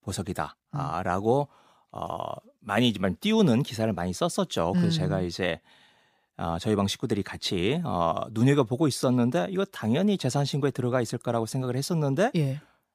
아. 어 많이지만 많이 띄우는 기사를 많이 썼었죠. 그래서 음. 제가 이제 어, 저희 방식구들이 같이 어 눈여겨 보고 있었는데 이거 당연히 재산 신고에 들어가 있을 거라고 생각을 했었는데 예.